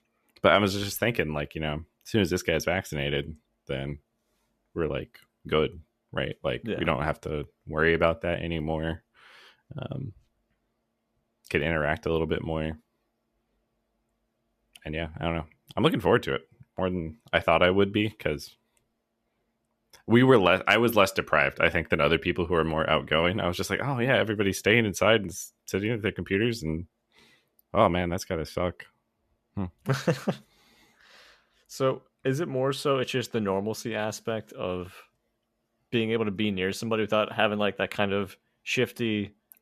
but i was just thinking, like, you know, as soon as this guy is vaccinated, then we're like, good, right? like, yeah. we don't have to worry about that anymore. Um, could interact a little bit more, and yeah, I don't know, I'm looking forward to it more than I thought I would be because we were less, I was less deprived, I think, than other people who are more outgoing. I was just like, Oh, yeah, everybody's staying inside and sitting at their computers, and oh man, that's gotta suck. Hmm. So, is it more so it's just the normalcy aspect of being able to be near somebody without having like that kind of shifty?